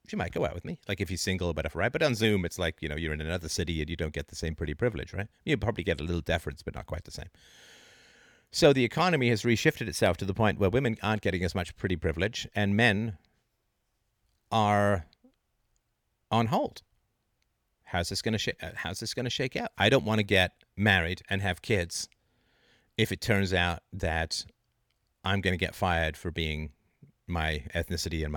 she might go out with me like if he's single or whatever right but on zoom it's like you know you're in another city and you don't get the same pretty privilege right you probably get a little deference but not quite the same so the economy has reshifted itself to the point where women aren't getting as much pretty privilege and men are on hold how's this going sh- how's this going to shake out i don't want to get married and have kids if it turns out that I'm going to get fired for being my ethnicity and